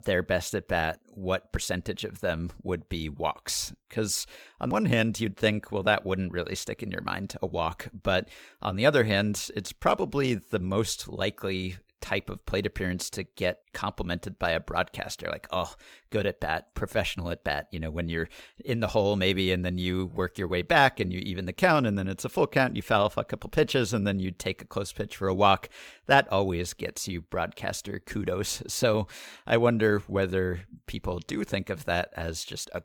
their best at bat, what percentage of them would be walks? Because on one hand, you'd think, well, that wouldn't really stick in your mind, a walk. But on the other hand, it's probably the most likely type of plate appearance to get. Complimented by a broadcaster, like, oh, good at bat, professional at bat. You know, when you're in the hole, maybe, and then you work your way back and you even the count, and then it's a full count, and you foul off a couple pitches, and then you take a close pitch for a walk. That always gets you broadcaster kudos. So I wonder whether people do think of that as just a